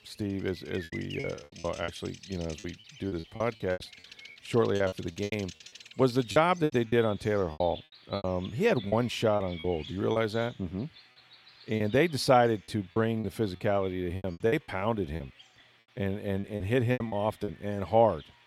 Steve, as as we uh, well actually, you know, as we do this podcast shortly after the game, was the job that they did on Taylor Hall. Um, he had one shot on goal. Do you realize that? Mm-hmm. And they decided to bring the physicality to him. They pounded him, and and and hit him often and hard.